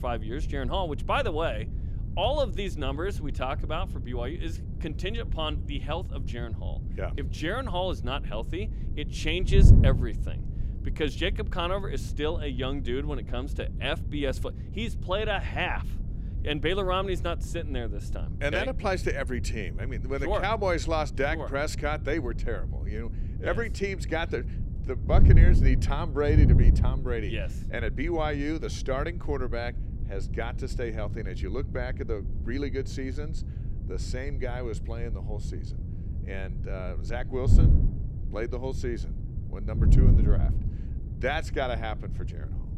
years, Jaron Hall, which by the way, all of these numbers we talk about for BYU is contingent upon the health of Jaron Hall. Yeah. If Jaron Hall is not healthy, it changes everything. Because Jacob Conover is still a young dude when it comes to FBS foot. He's played a half. And Baylor Romney's not sitting there this time. Okay? And that applies to every team. I mean, when sure. the Cowboys lost Dak sure. Prescott, they were terrible. You know, every yes. team's got their the Buccaneers need Tom Brady to be Tom Brady. Yes. And at BYU, the starting quarterback has got to stay healthy. And as you look back at the really good seasons, the same guy was playing the whole season. And uh, Zach Wilson played the whole season, went number two in the draft. That's got to happen for Jaron Hall.